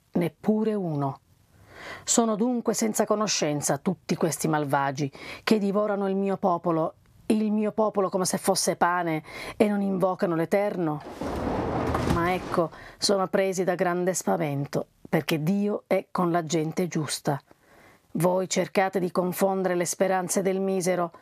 neppure uno. Sono dunque senza conoscenza tutti questi malvagi, che divorano il mio popolo, il mio popolo come se fosse pane, e non invocano l'Eterno? Ma ecco, sono presi da grande spavento, perché Dio è con la gente giusta. Voi cercate di confondere le speranze del misero,